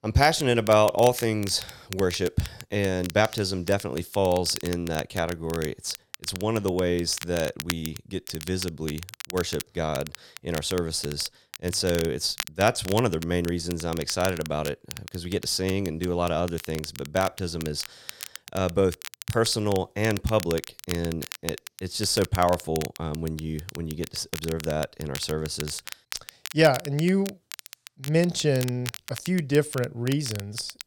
I'm passionate about all things worship, and baptism definitely falls in that category. It's it's one of the ways that we get to visibly worship God in our services, and so it's that's one of the main reasons I'm excited about it because we get to sing and do a lot of other things. But baptism is uh, both personal and public, and it it's just so powerful um, when you when you get to observe that in our services. Yeah, and you. Mention a few different reasons